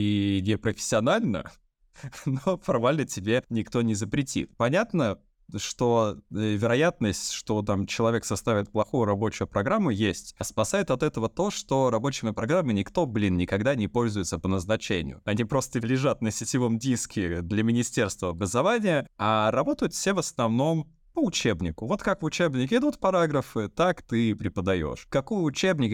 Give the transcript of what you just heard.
непрофессионально, но формально тебе никто не запретит. Понятно, что вероятность, что там человек составит плохую рабочую программу, есть. А спасает от этого то, что рабочими программами никто, блин, никогда не пользуется по назначению. Они просто лежат на сетевом диске для Министерства образования, а работают все в основном по учебнику. Вот как в учебнике идут параграфы, так ты преподаешь. Какой учебник